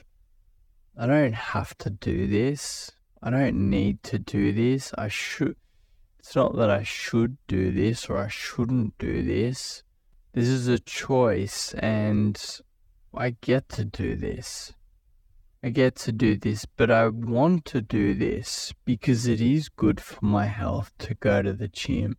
I don't have to do this. I don't need to do this. I should it's not that I should do this or I shouldn't do this. This is a choice and I get to do this. I get to do this, but I want to do this because it is good for my health to go to the gym.